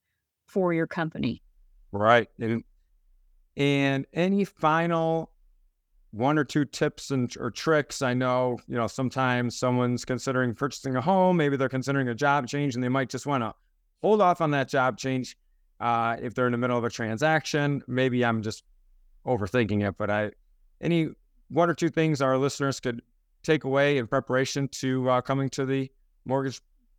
for your company. Right. And, and any final one or two tips and or tricks. I know, you know, sometimes someone's considering purchasing a home, maybe they're considering a job change and they might just wanna hold off on that job change uh if they're in the middle of a transaction. Maybe I'm just overthinking it, but I any one or two things our listeners could take away in preparation to uh, coming to the mortgage